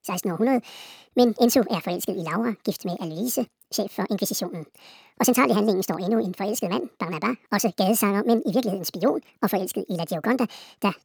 16. århundrede. Men Enzo er forelsket i Laura, gift med Alvise, chef for Inquisitionen. Og centralt i handlingen står endnu en forelsket mand, Barnaba, også gadesanger, men i virkeligheden spion og forelsket i La Gioconda, der